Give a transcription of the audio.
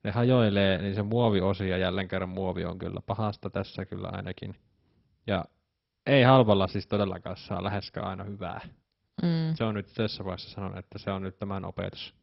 ne hajoilee, niin se muoviosi ja jälleen kerran muovi on kyllä pahasta tässä kyllä ainakin. Ja ei halvalla siis todellakaan saa läheskään aina hyvää. Mm. Se on nyt tässä vaiheessa sanon, että se on nyt tämän opetus.